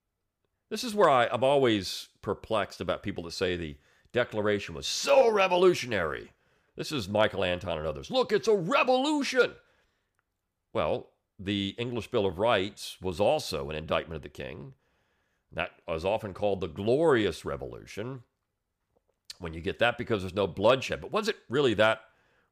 This is where I, I'm always perplexed about people that say the declaration was so revolutionary. This is Michael Anton and others. Look, it's a revolution. Well, the English Bill of Rights was also an indictment of the king. That was often called the glorious revolution when you get that because there's no bloodshed. But was it really that